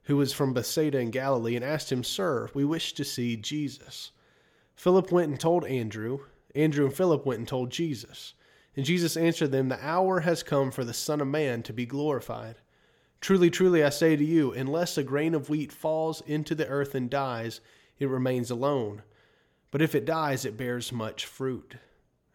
who was from Bethsaida in Galilee, and asked him, Sir, we wish to see Jesus. Philip went and told Andrew. Andrew and Philip went and told Jesus. And Jesus answered them, The hour has come for the Son of Man to be glorified. Truly, truly, I say to you, unless a grain of wheat falls into the earth and dies, it remains alone. But if it dies, it bears much fruit.